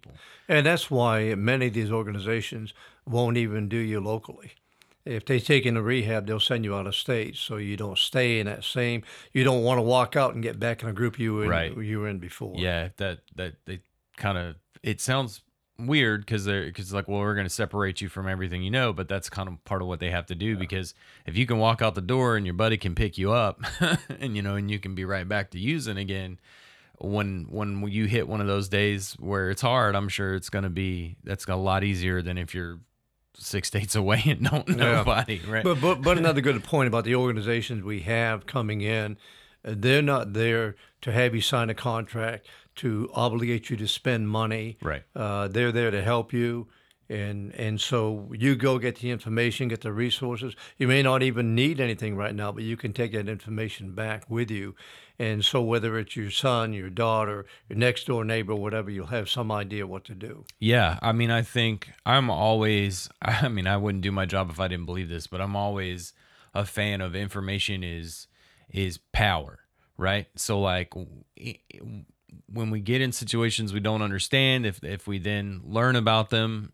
And that's why many of these organizations won't even do you locally. If they take you into rehab, they'll send you out of state so you don't stay in that same. You don't want to walk out and get back in a group you were, right. in, you were in before. Yeah, that that they kind of it sounds weird because they're because like well we're going to separate you from everything you know but that's kind of part of what they have to do yeah. because if you can walk out the door and your buddy can pick you up and you know and you can be right back to using again when when you hit one of those days where it's hard i'm sure it's going to be that's a lot easier than if you're six states away and don't know yeah. nobody right but but, but another good point about the organizations we have coming in they're not there to have you sign a contract to obligate you to spend money, right? Uh, they're there to help you, and and so you go get the information, get the resources. You may not even need anything right now, but you can take that information back with you, and so whether it's your son, your daughter, your next door neighbor, whatever, you'll have some idea what to do. Yeah, I mean, I think I'm always. I mean, I wouldn't do my job if I didn't believe this, but I'm always a fan of information is is power, right? So like. It, it, when we get in situations we don't understand, if if we then learn about them,